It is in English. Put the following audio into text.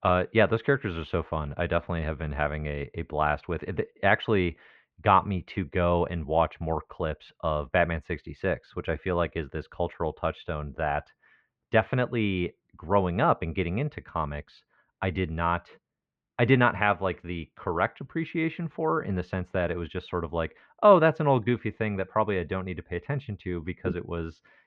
uh yeah those characters are so fun i definitely have been having a, a blast with it actually got me to go and watch more clips of batman 66 which i feel like is this cultural touchstone that definitely growing up and getting into comics i did not i did not have like the correct appreciation for in the sense that it was just sort of like oh that's an old goofy thing that probably i don't need to pay attention to because mm-hmm. it was